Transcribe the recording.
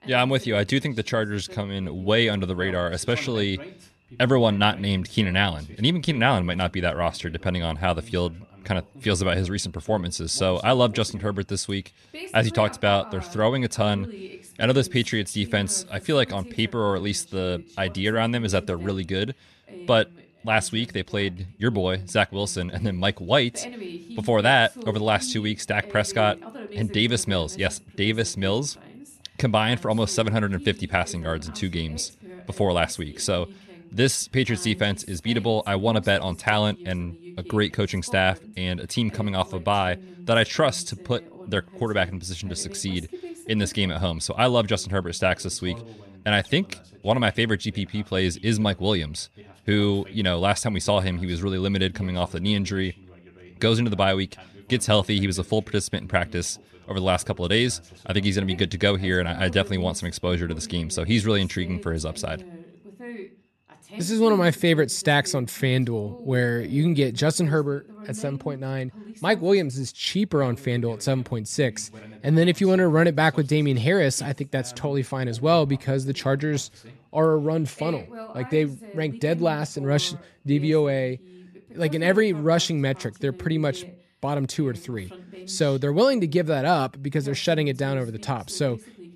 Yeah, I'm with you. I do think the Chargers come in way under the radar, especially. Everyone not named Keenan Allen. And even Keenan Allen might not be that roster, depending on how the field kind of feels about his recent performances. So I love Justin Herbert this week. As he talked about, they're throwing a ton. Out of this Patriots defense, I feel like on paper, or at least the idea around them, is that they're really good. But last week, they played your boy, Zach Wilson, and then Mike White. Before that, over the last two weeks, Dak Prescott and Davis Mills. Yes, Davis Mills combined for almost 750 passing guards in two games before last week. So this patriots defense is beatable i want to bet on talent and a great coaching staff and a team coming off a bye that i trust to put their quarterback in position to succeed in this game at home so i love justin Herbert stacks this week and i think one of my favorite gpp plays is mike williams who you know last time we saw him he was really limited coming off the knee injury goes into the bye week gets healthy he was a full participant in practice over the last couple of days i think he's going to be good to go here and i definitely want some exposure to the scheme so he's really intriguing for his upside this is one of my favorite stacks on FanDuel where you can get Justin Herbert at 7.9. Mike Williams is cheaper on FanDuel at 7.6. And then if you want to run it back with Damien Harris, I think that's totally fine as well because the Chargers are a run funnel. Like they rank dead last in rush DVOA, like in every rushing metric, they're pretty much bottom two or three. So they're willing to give that up because they're shutting it down over the top. So